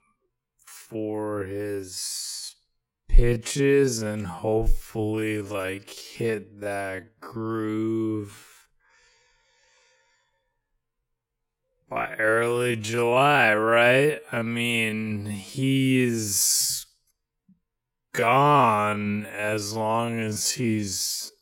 for his pitches, and hopefully, like, hit that groove. By like early July, right? I mean, he's gone as long as he's